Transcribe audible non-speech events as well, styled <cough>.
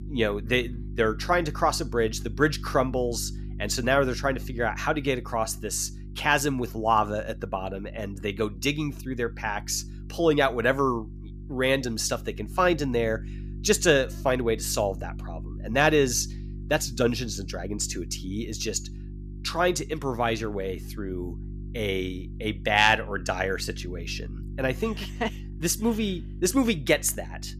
you know they they're trying to cross a bridge the bridge crumbles and so now they're trying to figure out how to get across this chasm with lava at the bottom and they go digging through their packs pulling out whatever random stuff they can find in there just to find a way to solve that problem. And that is that's Dungeons and Dragons to a T is just trying to improvise your way through a a bad or dire situation. And I think <laughs> this movie this movie gets that